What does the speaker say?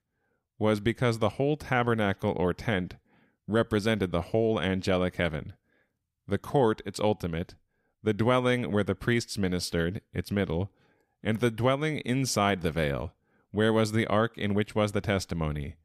was because the whole tabernacle or tent represented the whole angelic heaven, the court its ultimate, the dwelling where the priests ministered its middle, and the dwelling inside the veil. Where was the ark in which was the testimony?